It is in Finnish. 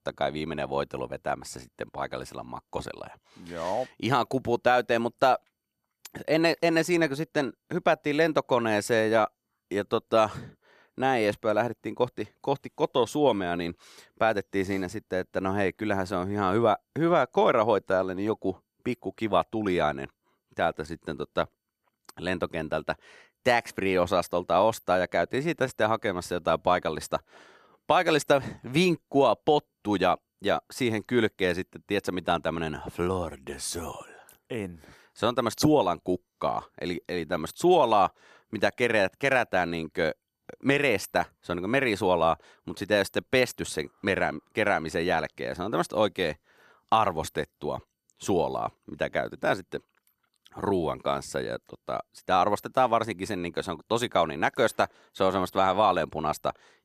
kai viimeinen voitelu vetämässä sitten paikallisella makkosella. Ja Joo. Ihan kupu täyteen, mutta ennen, ennen, siinä kun sitten hypättiin lentokoneeseen ja, ja tota, näin edespäin lähdettiin kohti, kohti koto Suomea, niin päätettiin siinä sitten, että no hei, kyllähän se on ihan hyvä, hyvä koirahoitajalle, niin joku pikku kiva tuliainen täältä sitten tota lentokentältä Taxbri-osastolta ostaa ja käytiin siitä sitten hakemassa jotain paikallista, paikallista vinkkua, pottuja ja siihen kylkee sitten, tiedätkö, mitä on tämmöinen flor de sol. Se on tämmöistä suolan kukkaa, eli, eli tämmöistä suolaa, mitä kerätään niin merestä. Se on niin merisuolaa, mutta sitä ei sitten pesty sen merä, keräämisen jälkeen. Se on tämmöistä oikein arvostettua suolaa, mitä käytetään sitten ruuan kanssa ja tota, sitä arvostetaan varsinkin sen, että niin, se on tosi kauniin näköistä, se on semmoista vähän vaaleanpunasta